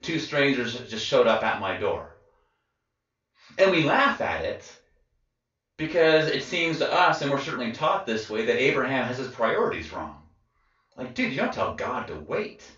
Two strangers just showed up at my door, and we laugh at it because it seems to us, and we're certainly taught this way, that Abraham has his priorities wrong. Like, dude, you don't tell God to wait.